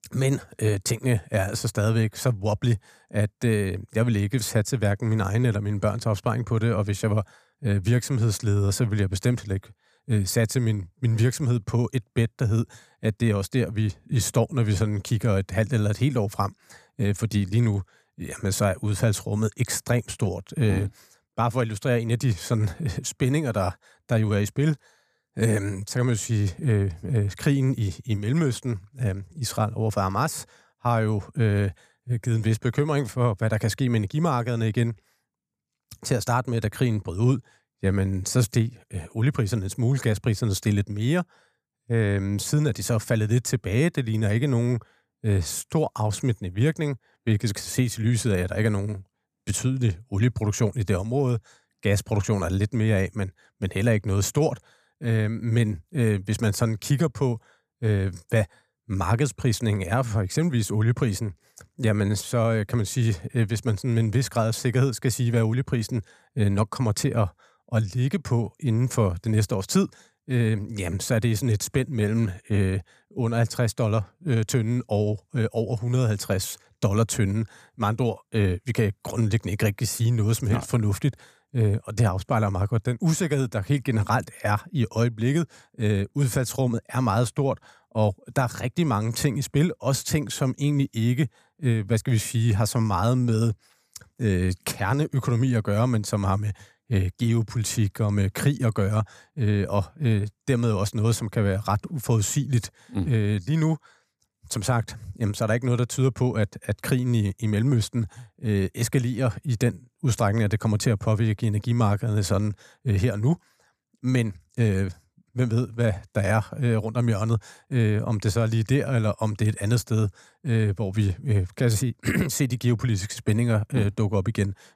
Men øh, tingene er altså stadigvæk så wobbly, at øh, jeg vil ikke satse hverken min egen eller mine børns opsparing på det. Og hvis jeg var øh, virksomhedsleder, så ville jeg bestemt heller ikke øh, satse min, min virksomhed på et bæt, der hed, at det er også der, vi I står, når vi sådan kigger et halvt eller et helt år frem. Øh, fordi lige nu jamen, så er udfaldsrummet ekstremt stort. Øh, mm. Bare for at illustrere en af de sådan spændinger, der, der jo er i spil, øhm, så kan man jo sige, øh, øh, krigen i, i Mellemøsten, øh, Israel overfor Hamas, har jo øh, givet en vis bekymring for, hvad der kan ske med energimarkederne igen. Til at starte med, da krigen brød ud, jamen så steg øh, oliepriserne, en smule, gaspriserne steg lidt mere. Øh, siden at de så faldet lidt tilbage. Det ligner ikke nogen øh, stor afsmittende virkning, hvilket kan ses i lyset af, at der ikke er nogen betydelig olieproduktion i det område. Gasproduktion er lidt mere af, men heller ikke noget stort. Men hvis man sådan kigger på, hvad markedsprisningen er, for eksempelvis olieprisen, jamen så kan man sige, hvis man sådan med en vis grad af sikkerhed skal sige, hvad olieprisen nok kommer til at ligge på inden for det næste års tid, Øh, jamen så er det sådan et spænd mellem øh, under 50 dollar øh, tønnen og øh, over 150 dollar tønnen. Mandor, øh, vi kan grundlæggende ikke rigtig sige noget som helst fornuftigt. Øh, og det afspejler meget godt den usikkerhed, der helt generelt er i øjeblikket. Øh, udfaldsrummet er meget stort, og der er rigtig mange ting i spil, også ting, som egentlig ikke øh, hvad skal vi sige har så meget med øh, kerneøkonomi at gøre, men som har med geopolitik og med krig at gøre, og dermed også noget, som kan være ret uforudsigeligt mm. lige nu. Som sagt, så er der ikke noget, der tyder på, at krigen i Mellemøsten eskalerer i den udstrækning, at det kommer til at påvirke energimarkederne sådan her og nu. Men hvem ved, hvad der er rundt om hjørnet, om det så er lige der, eller om det er et andet sted, hvor vi kan så sige, se de geopolitiske spændinger dukke op igen.